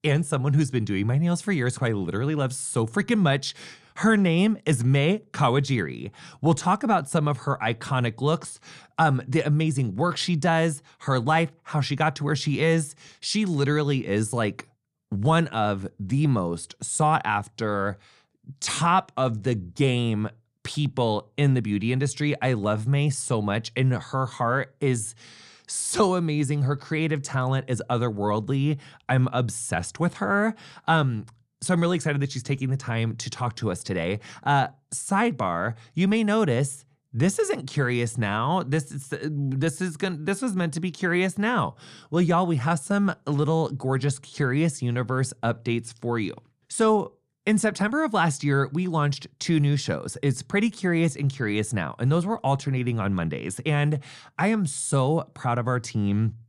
and someone who's been doing my nails for years, who I literally love so freaking much. Her name is May Kawajiri. We'll talk about some of her iconic looks, um, the amazing work she does, her life, how she got to where she is. She literally is like one of the most sought after. Top of the game people in the beauty industry. I love May so much and her heart is so amazing. Her creative talent is otherworldly. I'm obsessed with her. Um, so I'm really excited that she's taking the time to talk to us today. Uh, sidebar, you may notice this isn't curious now. This is this is gonna, this was meant to be curious now. Well, y'all, we have some little gorgeous curious universe updates for you. So in September of last year, we launched two new shows. It's Pretty Curious and Curious Now. And those were alternating on Mondays. And I am so proud of our team.